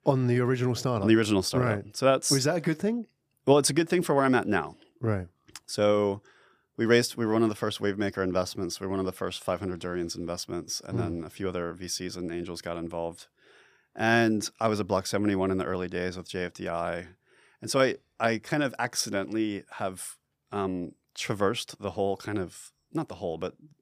on the original startup. On the original startup. Right. So that's was that a good thing? Well, it's a good thing for where I'm at now. Right. So we raised. We were one of the first WaveMaker investments. We were one of the first 500 durians investments, and mm. then a few other VCs and angels got involved. And I was a block 71 in the early days with JFDI. And so I, I kind of accidentally have um, traversed the whole kind of, not the whole, but